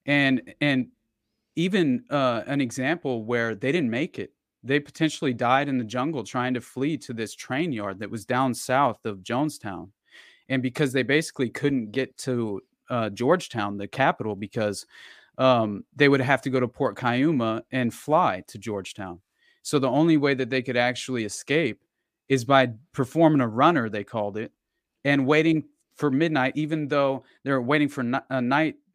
and and even uh, an example where they didn't make it. They potentially died in the jungle trying to flee to this train yard that was down south of Jonestown. And because they basically couldn't get to uh, Georgetown, the capital, because um, they would have to go to Port Cayuma and fly to Georgetown. So the only way that they could actually escape is by performing a runner, they called it, and waiting for midnight, even though they're waiting for n- a night